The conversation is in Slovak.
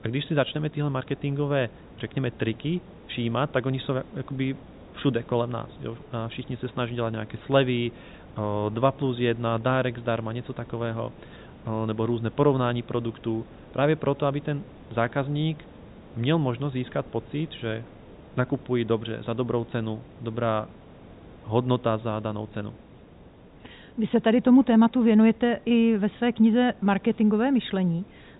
A když si začneme tyhle marketingové, řekněme, triky všímat, tak oni jsou jakoby všude kolem nás. A všichni se snaží dělat nějaké slevy, 2 plus 1, dárek zdarma, něco takového, nebo různé porovnání produktů, právě proto, aby ten zákazník měl možnost získat pocit, že nakupují dobře, za dobrou cenu, dobrá hodnota za danou cenu. Vy se tady tomu tématu věnujete i ve své knize Marketingové myšlení.